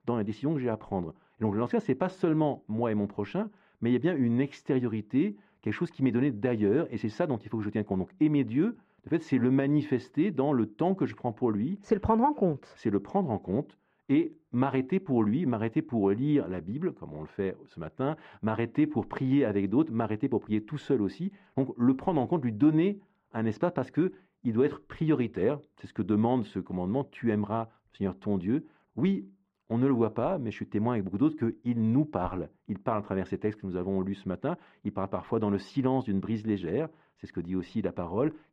dans les décisions que j'ai à prendre. Et donc dans ce cas, c'est pas seulement moi et mon prochain, mais il y a bien une extériorité, quelque chose qui m'est donné d'ailleurs, et c'est ça dont il faut que je tienne compte. Donc aimer Dieu, de fait, c'est le manifester dans le temps que je prends pour lui. C'est le prendre en compte. C'est le prendre en compte et m'arrêter pour lui, m'arrêter pour lire la Bible comme on le fait ce matin, m'arrêter pour prier avec d'autres, m'arrêter pour prier tout seul aussi. Donc le prendre en compte, lui donner un espace parce que il doit être prioritaire c'est ce que demande ce commandement tu aimeras le seigneur ton dieu oui on ne le voit pas mais je suis témoin avec beaucoup d'autres qu'il nous parle il parle à travers ces textes que nous avons lus ce matin il parle parfois dans le silence d'une brise légère c'est ce que dit aussi la parole